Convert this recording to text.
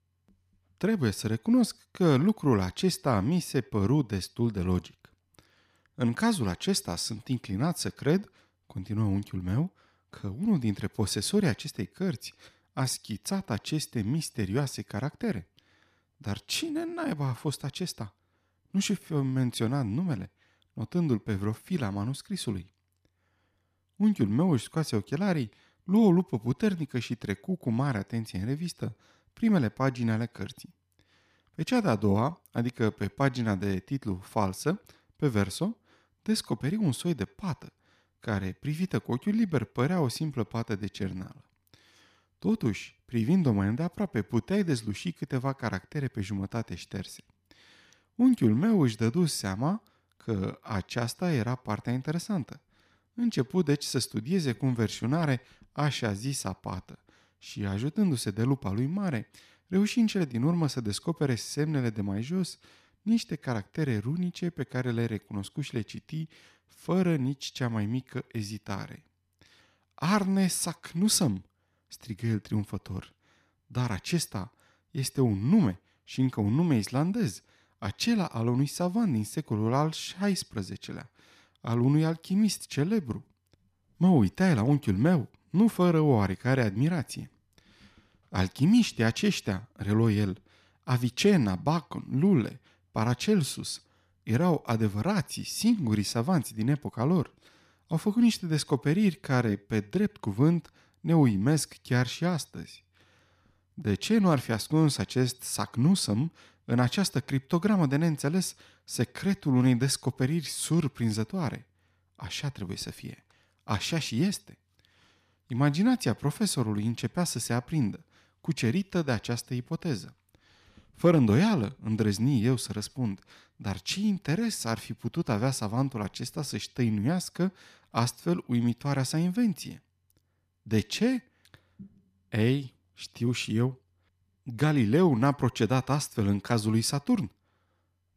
Trebuie să recunosc că lucrul acesta mi se părut destul de logic. În cazul acesta sunt inclinat să cred, continuă unchiul meu, că unul dintre posesorii acestei cărți a schițat aceste misterioase caractere. Dar cine n a fost acesta? Nu și fi menționat numele, notându-l pe vreo fila manuscrisului. Unchiul meu își scoase ochelarii, luă o lupă puternică și trecu cu mare atenție în revistă primele pagini ale cărții. Pe cea de-a doua, adică pe pagina de titlu falsă, pe verso, descoperi un soi de pată, care, privită cu ochiul liber, părea o simplă pată de cernală. Totuși, privind-o mai îndeaproape, puteai dezluși câteva caractere pe jumătate șterse. Unchiul meu își dădu seama că aceasta era partea interesantă. Început, deci, să studieze cum versiunare așa zis apată și ajutându-se de lupa lui mare, reușind cele din urmă să descopere semnele de mai jos, niște caractere runice pe care le recunoscu și le citi fără nici cea mai mică ezitare. Arne sacnusăm! strigă el triumfător. Dar acesta este un nume și încă un nume islandez, acela al unui savant din secolul al XVI-lea, al unui alchimist celebru. Mă uitai la unchiul meu, nu fără oarecare admirație. Alchimiștii aceștia, reloi el, Avicena, Bacon, Lule, Paracelsus, erau adevărații singurii savanți din epoca lor. Au făcut niște descoperiri care, pe drept cuvânt, ne uimesc chiar și astăzi. De ce nu ar fi ascuns acest sacnusăm în această criptogramă de neînțeles secretul unei descoperiri surprinzătoare? Așa trebuie să fie. Așa și este. Imaginația profesorului începea să se aprindă, cucerită de această ipoteză. Fără îndoială, îndrăzni eu să răspund, dar ce interes ar fi putut avea savantul acesta să-și tăinuiască astfel uimitoarea sa invenție? De ce? Ei, știu și eu, Galileu n-a procedat astfel în cazul lui Saturn.